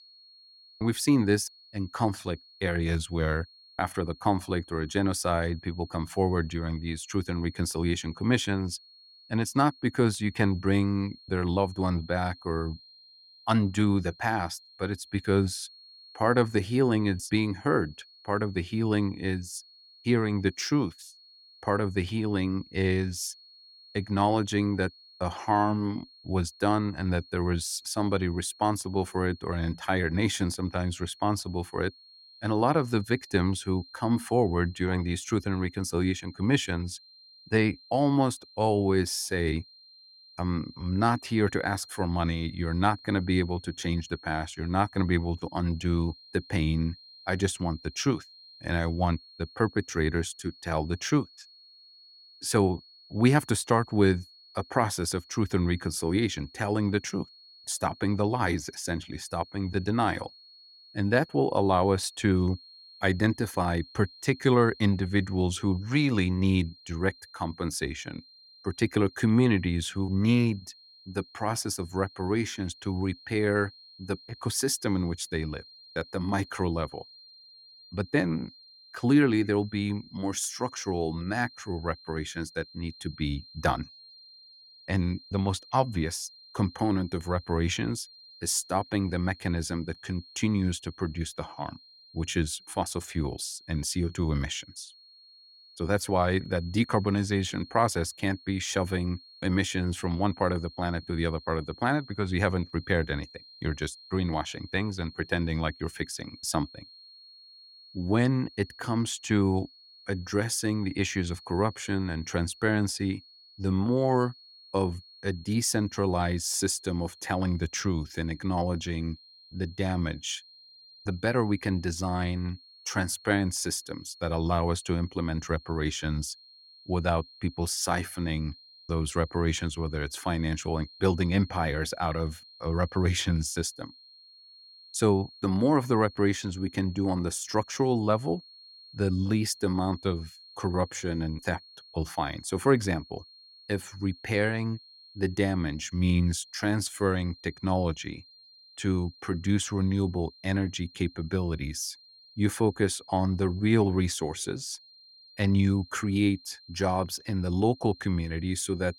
We've seen this in conflict areas where. After the conflict or a genocide, people come forward during these truth and reconciliation commissions. And it's not because you can bring their loved ones back or undo the past, but it's because part of the healing is being heard. Part of the healing is hearing the truth. Part of the healing is acknowledging that the harm was done and that there was somebody responsible for it, or an entire nation sometimes responsible for it. And a lot of the victims who come forward during these truth and reconciliation commissions, they almost always say, I'm not here to ask for money. You're not going to be able to change the past. You're not going to be able to undo the pain. I just want the truth. And I want the perpetrators to tell the truth. So we have to start with a process of truth and reconciliation, telling the truth, stopping the lies, essentially, stopping the denial. And that will allow us to identify particular individuals who really need direct compensation, particular communities who need the process of reparations to repair the ecosystem in which they live at the micro level. But then clearly, there will be more structural, macro reparations that need to be done. And the most obvious component of reparations is stopping the mechanism that continues to produce the harm which is fossil fuels and co2 emissions so that's why that decarbonization process can't be shoving emissions from one part of the planet to the other part of the planet because you haven't repaired anything you're just greenwashing things and pretending like you're fixing something when it comes to addressing the issues of corruption and transparency the more of a decentralized system of telling the truth and acknowledging the damage. the better we can design transparent systems that allow us to implement reparations without people siphoning those reparations, whether it's financial and building empires out of a reparations system. so the more of the reparations we can do on the structural level, the least amount of corruption and theft we'll find. so, for example, if repairing, the damage means transferring technology to produce renewable energy capabilities. You focus on the real resources and you create jobs in the local community so that